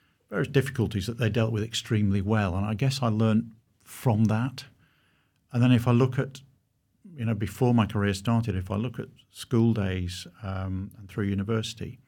various difficulties that they dealt with extremely well. And I guess I learned from that. And then, if I look at, you know, before my career started, if I look at school days um, and through university,